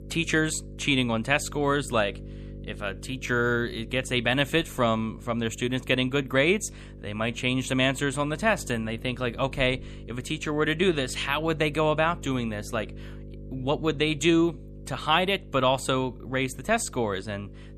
teachers cheating on test scores like if a teacher gets a benefit from from their students getting good grades they might change some answers on the test and they think like okay if a teacher were to do this how would they go about doing this like what would they do to hide it but also raise the test scores and